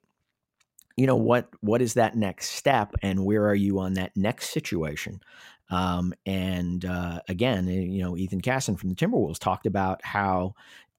you know, what what is that next step and where are you on that next situation? Um and uh again, you know, Ethan Casson from the Timberwolves talked about how